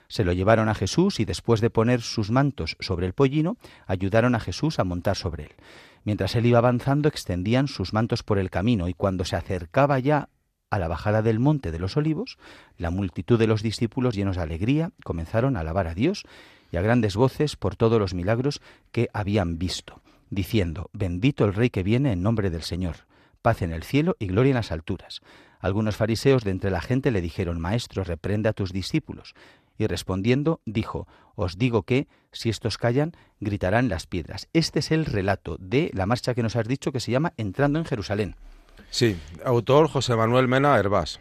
Se lo llevaron a Jesús y después de poner sus mantos sobre el pollino, ayudaron a Jesús a montar sobre él. Mientras él iba avanzando extendían sus mantos por el camino y cuando se acercaba ya a la bajada del monte de los olivos, la multitud de los discípulos, llenos de alegría, comenzaron a alabar a Dios y a grandes voces por todos los milagros que habían visto, diciendo, Bendito el Rey que viene en nombre del Señor, paz en el cielo y gloria en las alturas. Algunos fariseos de entre la gente le dijeron, Maestro, reprende a tus discípulos. Y respondiendo, dijo: Os digo que si estos callan, gritarán las piedras. Este es el relato de la marcha que nos has dicho que se llama Entrando en Jerusalén. Sí, autor José Manuel Mena Herbás,